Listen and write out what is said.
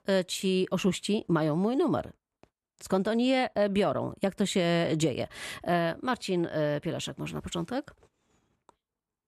ci oszuści mają mój numer. Skąd oni je biorą? Jak to się dzieje? Marcin Pielaszek, może na początek.